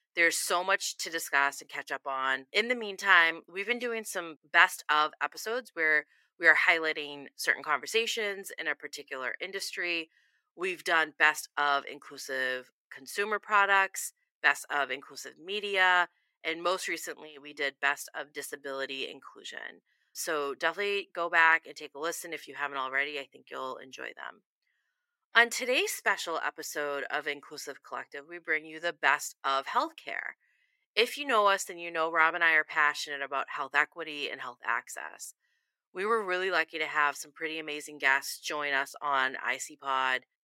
There's so much to discuss and catch up on. In the meantime, we've been doing some best of episodes where we are highlighting certain conversations in a particular industry. We've done best of inclusive consumer products, best of inclusive media. And most recently, we did Best of Disability Inclusion. So definitely go back and take a listen if you haven't already. I think you'll enjoy them. On today's special episode of Inclusive Collective, we bring you the best of healthcare. If you know us, then you know Rob and I are passionate about health equity and health access. We were really lucky to have some pretty amazing guests join us on ICPod